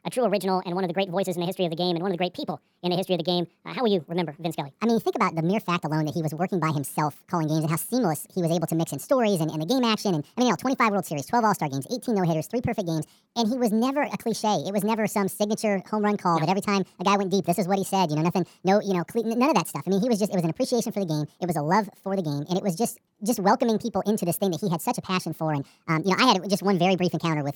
a true original and one of the great voices in the history of the game and one of the great people in the history of the game uh, how will you remember Vin scully i mean think about the mere fact alone that he was working by himself calling games and how seamless he was able to mix in stories and, and the game action and i mean you know 25 world series 12 all-star games 18 no-hitters three perfect games and he was never a cliche it was never some signature home run call no. that every time a guy went deep this is what he said you know nothing no you know cle- none of that stuff i mean he was just it was an appreciation for the game it was a love for the game and it was just just welcoming people into this thing that he had such a passion for and um, you know i had just one very brief encounter with,